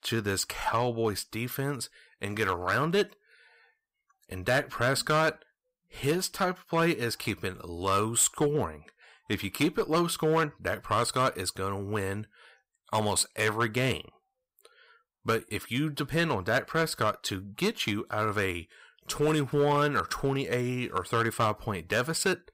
to this Cowboys defense and get around it. And Dak Prescott, his type of play is keeping low scoring. If you keep it low scoring, Dak Prescott is gonna win almost every game. But if you depend on Dak Prescott to get you out of a 21 or 28 or 35 point deficit,